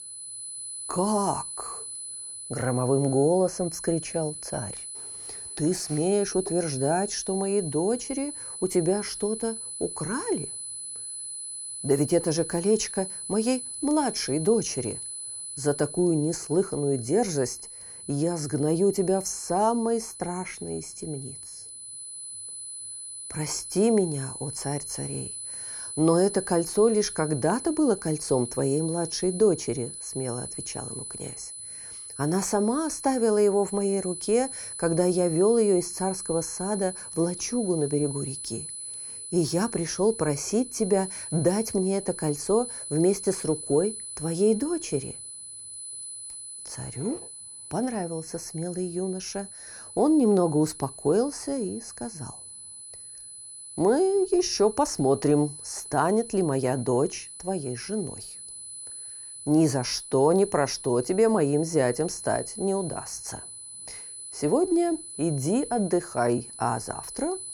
«Как?» – громовым голосом вскричал царь. «Ты смеешь утверждать, что моей дочери у тебя что-то украли? Да ведь это же колечко моей младшей дочери. За такую неслыханную дерзость я сгною тебя в самой страшной из темниц. Прости меня, о царь царей, но это кольцо лишь когда-то было кольцом твоей младшей дочери, смело отвечал ему князь. Она сама оставила его в моей руке, когда я вел ее из царского сада в лачугу на берегу реки. И я пришел просить тебя дать мне это кольцо вместе с рукой твоей дочери. Царю Понравился смелый юноша. Он немного успокоился и сказал: Мы еще посмотрим, станет ли моя дочь твоей женой. Ни за что, ни про что тебе моим зятям стать не удастся. Сегодня иди отдыхай, а завтра